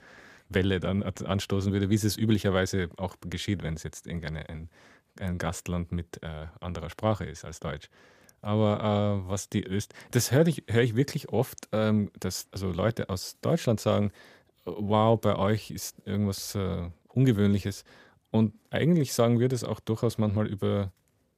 dann anstoßen würde, wie es üblicherweise auch geschieht, wenn es jetzt eine, ein, ein Gastland mit äh, anderer Sprache ist als Deutsch. Aber äh, was die Öst... Das höre ich, hör ich wirklich oft, ähm, dass also Leute aus Deutschland sagen, wow, bei euch ist irgendwas äh, Ungewöhnliches. Und eigentlich sagen wir das auch durchaus manchmal über...